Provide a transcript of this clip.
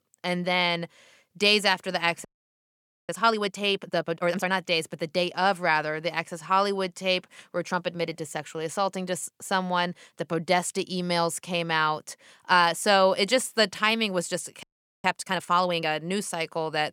And then. Days after the Access Hollywood tape, the or I'm sorry, not days, but the day of, rather, the Access Hollywood tape, where Trump admitted to sexually assaulting just someone, the Podesta emails came out. Uh, so it just the timing was just kept kind of following a news cycle that